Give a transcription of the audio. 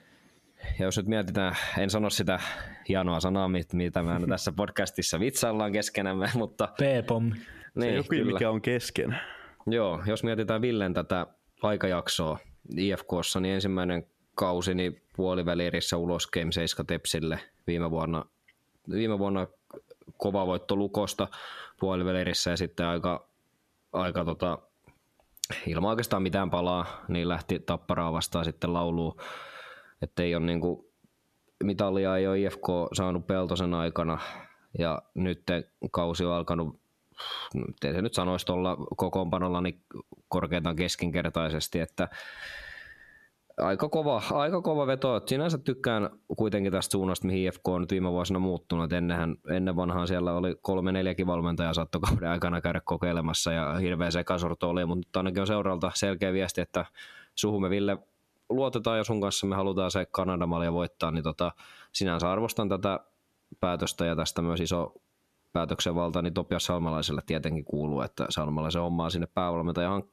Ja jos nyt mietitään, en sano sitä hienoa sanaa, mitä, mitä me tässä podcastissa vitsaillaan keskenämme, mutta... p niin, joku, mikä on kesken. Joo, jos mietitään Villen tätä aikajaksoa IFKssa, niin ensimmäinen kausi niin puoliväli ulos game 7 Tepsille viime vuonna, viime vuonna kova voitto Lukosta ja sitten aika, aika tota, ilman oikeastaan mitään palaa, niin lähti tapparaa vastaan sitten lauluun. Että ei ole niin mitalia, ei ole IFK saanut peltosen aikana. Ja nyt en, kausi on alkanut, nyt se nyt sanoisi tuolla kokoonpanolla, niin korkeintaan keskinkertaisesti. Että aika, kova, aika kova veto, että sinänsä tykkään kuitenkin tästä suunnasta, mihin IFK on nyt viime vuosina muuttunut. Ennen, ennen vanhaan siellä oli kolme-neljäkin valmentajaa sattokauden aikana käydä kokeilemassa ja hirveä se kasorto oli, mutta ainakin on seuralta selkeä viesti, että Suhumeville luotetaan ja sun kanssa me halutaan se kanada ja voittaa, niin tota, sinänsä arvostan tätä päätöstä ja tästä myös iso päätöksenvalta, niin Topias Salmalaiselle tietenkin kuuluu, että Salmalaisen hommaa sinne ja